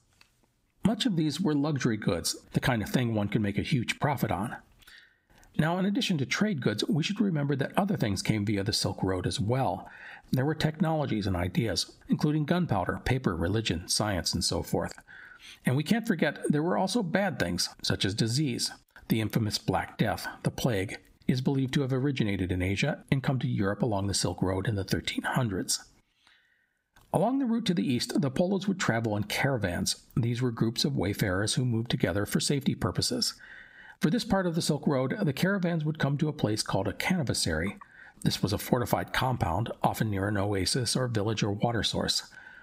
Much of these were luxury goods, the kind of thing one could make a huge profit on. Now, in addition to trade goods, we should remember that other things came via the Silk Road as well. There were technologies and ideas, including gunpowder, paper, religion, science, and so forth. And we can't forget there were also bad things, such as disease. The infamous Black Death, the plague, is believed to have originated in Asia and come to Europe along the Silk Road in the 1300s. Along the route to the east, the polos would travel in caravans. These were groups of wayfarers who moved together for safety purposes. For this part of the Silk Road, the caravans would come to a place called a canvasary. This was a fortified compound, often near an oasis or village or water source.